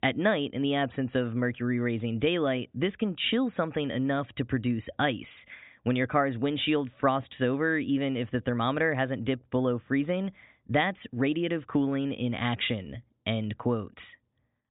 At night, in the absence of mercury raising daylight, this can chill something enough to produce ice when your car's windshield frosts over even if the thermometer hasn't dipped below freezing that's radiative cooling in action end quote